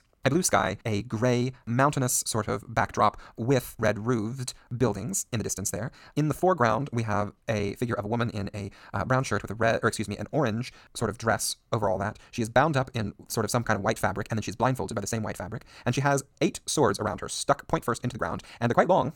A blue sky, a gray, mountainous sort of backdrop with red roofed buildings in the distance there. In the foreground, we have a figure of a woman in a uh, brown shirt with a red, or excuse me, an orange sort of dress over all that. She is bound up in sort of some kind of white fabric and then she's blindfolded by the same white fabric and she has. Eight swords around her, stuck point first into the ground, and they're quite long,